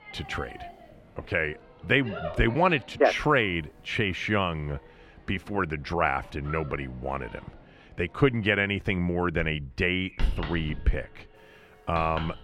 to, to trade okay they they wanted to yeah. trade chase young before the draft and nobody wanted him they couldn't get anything more than a day three pick um